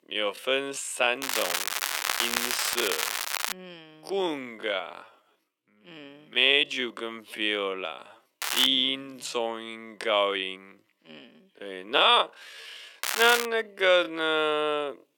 有分三种音色，嗯，gunga，嗯，major 跟 f i o l a 低音中音高音，嗯 ，对，那那那个呢？